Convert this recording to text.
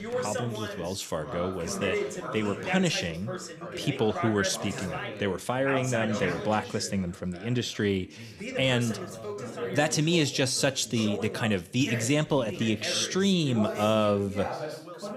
problems with Wells Fargo was that they were punishing people who were speaking up. They were firing them. They were blacklisting them from the industry, and that, to me, is just such the the kind of the example at the extreme of